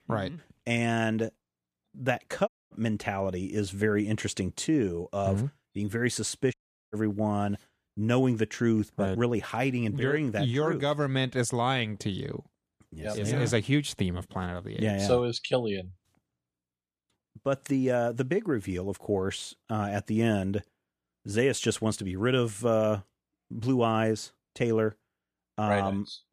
Right. And that cover-up mentality is very interesting, too, of mm-hmm. being very suspicious everyone, knowing the truth, but right. really hiding and burying that your truth. Your government is lying to you, yes. yeah. Yeah. is a huge theme of Planet of the Apes. Yeah, yeah. So is Killian. But the, uh, the big reveal, of course, uh, at the end, Zayus just wants to be rid of uh, Blue Eyes, Taylor. Um, bright,